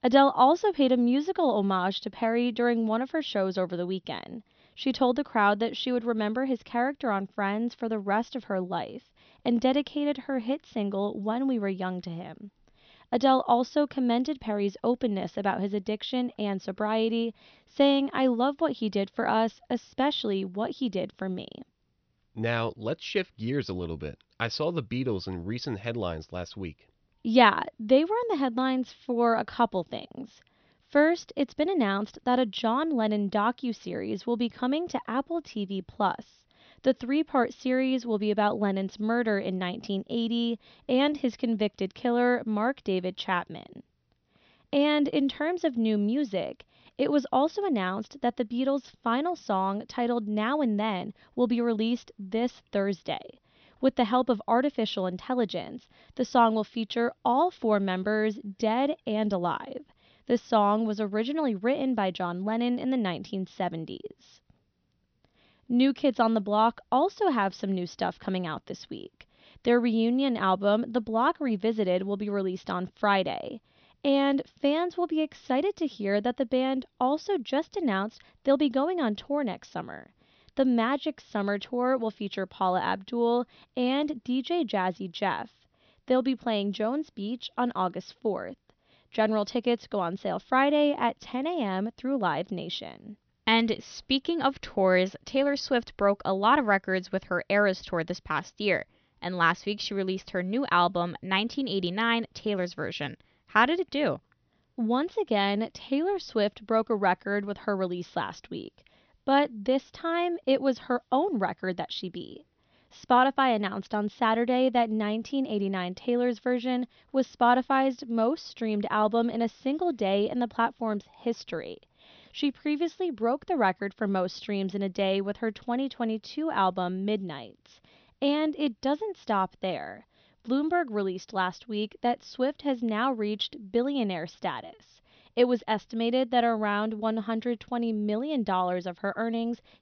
Adele also paid a musical homage to Perry during one of her shows over the weekend. She told the crowd that she would remember his character on Friends for the rest of her life and dedicated her hit single, When We Were Young, to him. Adele also commended Perry's openness about his addiction and sobriety, saying, I love what he did for us, especially what he did for me. Now, let's shift gears a little bit. I saw the Beatles in recent headlines last week yeah they were in the headlines for a couple things first it's been announced that a john lennon docu-series will be coming to apple tv plus the three-part series will be about lennon's murder in 1980 and his convicted killer mark david chapman and in terms of new music it was also announced that the beatles' final song titled now and then will be released this thursday with the help of artificial intelligence, the song will feature all four members dead and alive. The song was originally written by John Lennon in the 1970s. New Kids on the Block also have some new stuff coming out this week. Their reunion album, The Block Revisited, will be released on Friday. And fans will be excited to hear that the band also just announced they'll be going on tour next summer. The Magic Summer Tour will feature Paula Abdul and DJ Jazzy Jeff. They'll be playing Jones Beach on August 4th. General tickets go on sale Friday at 10 a.m. through Live Nation. And speaking of tours, Taylor Swift broke a lot of records with her Eras tour this past year. And last week, she released her new album, 1989 Taylor's Version. How did it do? Once again, Taylor Swift broke a record with her release last week. But this time, it was her own record that she beat. Spotify announced on Saturday that 1989 Taylor's version was Spotify's most streamed album in a single day in the platform's history. She previously broke the record for most streams in a day with her 2022 album Midnights. And it doesn't stop there. Bloomberg released last week that Swift has now reached billionaire status. It was estimated that around $120 million of her earnings